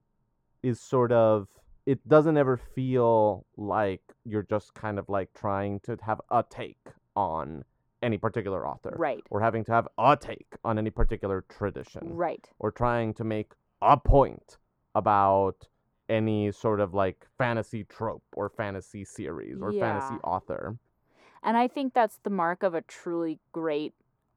is sort of it doesn't ever feel like you're just kind of like trying to have a take on any particular author. Right. Or having to have a take on any particular tradition. Right. Or trying to make a point about any sort of like fantasy trope or fantasy series or yeah. fantasy author. And I think that's the mark of a truly great